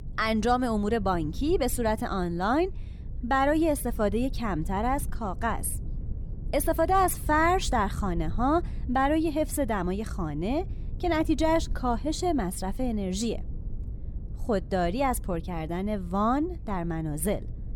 انجام امور بانکی به صورت آنلاین برای استفاده کمتر از کاغذ. استفاده از فرش در خانه ها برای حفظ دمای خانه که نتیجهش کاهش مصرف انرژیه. خودداری از پر کردن وان در منازل